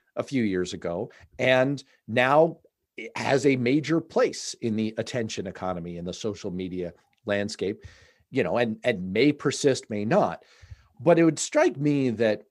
a few years ago and now has a major place in the attention economy and the social media landscape, you know, and, and may persist, may not. But it would strike me that.